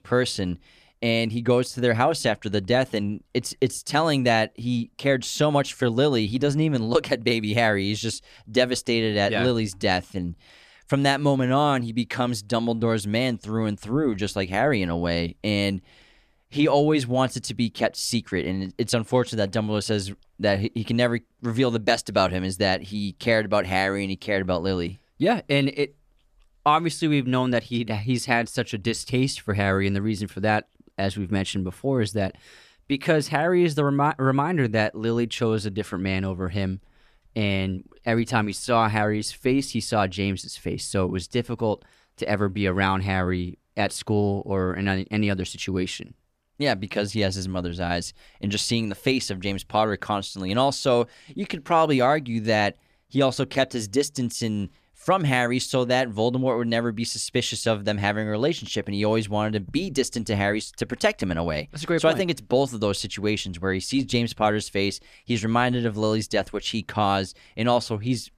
person. And he goes to their house after the death. And it's it's telling that he cared so much for Lily. He doesn't even look at baby Harry. He's just devastated at yeah. Lily's death. And from that moment on, he becomes Dumbledore's man through and through, just like Harry in a way. And he always wants it to be kept secret and it's unfortunate that dumbledore says that he can never reveal the best about him is that he cared about harry and he cared about lily yeah and it obviously we've known that he he's had such a distaste for harry and the reason for that as we've mentioned before is that because harry is the remi- reminder that lily chose a different man over him and every time he saw harry's face he saw james's face so it was difficult to ever be around harry at school or in any other situation yeah, because he has his mother's eyes, and just seeing the face of James Potter constantly, and also you could probably argue that he also kept his distance in from Harry so that Voldemort would never be suspicious of them having a relationship, and he always wanted to be distant to Harry to protect him in a way. That's a great So point. I think it's both of those situations where he sees James Potter's face, he's reminded of Lily's death, which he caused, and also he's